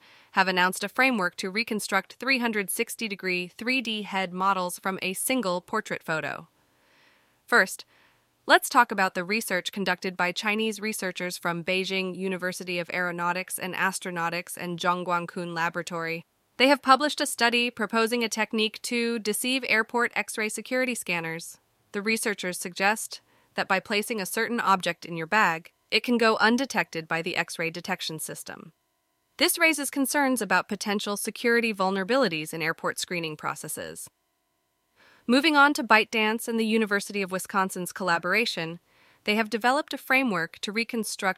have announced a framework to reconstruct 360 degree 3D head models from a single portrait photo. First, Let's talk about the research conducted by Chinese researchers from Beijing University of Aeronautics and Astronautics and Zhang Guangkun Laboratory. They have published a study proposing a technique to deceive airport X ray security scanners. The researchers suggest that by placing a certain object in your bag, it can go undetected by the X ray detection system. This raises concerns about potential security vulnerabilities in airport screening processes. Moving on to ByteDance and the University of Wisconsin's collaboration, they have developed a framework to